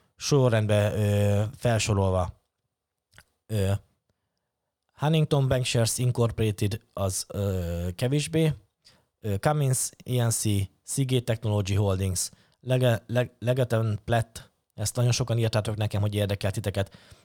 sorrendben ö, felsorolva, Uh, Huntington Bankshares Incorporated, az uh, kevésbé, uh, Cummins Inc, CG Technology Holdings. Legaton, le, Platt, ezt nagyon sokan írtátok nekem, hogy érdekel titeket.